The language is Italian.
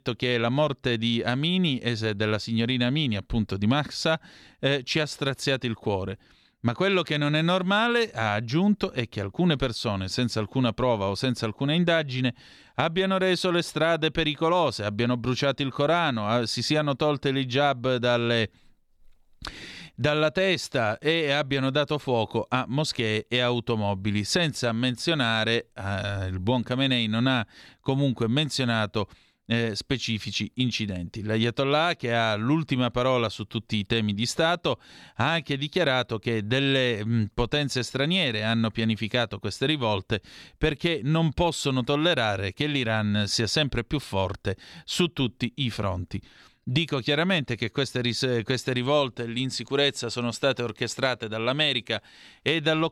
che la morte di Amini, E della signorina Amini, appunto di Maxa, eh, ci ha straziato il cuore. Ma quello che non è normale ha aggiunto è che alcune persone senza alcuna prova o senza alcuna indagine abbiano reso le strade pericolose, abbiano bruciato il Corano, si siano tolte l'hijab dalle dalla testa e abbiano dato fuoco a moschee e automobili, senza menzionare eh, il buon Kamenei non ha comunque menzionato specifici incidenti. La Yatollah, che ha l'ultima parola su tutti i temi di Stato, ha anche dichiarato che delle potenze straniere hanno pianificato queste rivolte perché non possono tollerare che l'Iran sia sempre più forte su tutti i fronti. Dico chiaramente che queste, ris- queste rivolte e l'insicurezza sono state orchestrate dall'America e,